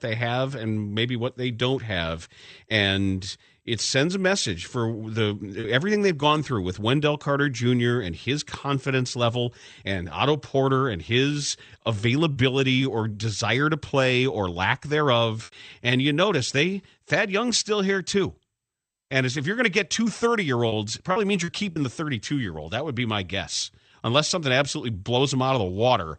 they have and maybe what they don't have and it sends a message for the everything they've gone through with wendell carter jr and his confidence level and otto porter and his availability or desire to play or lack thereof and you notice they thad young's still here too and it's, if you're going to get two 30 year olds probably means you're keeping the 32 year old that would be my guess unless something absolutely blows them out of the water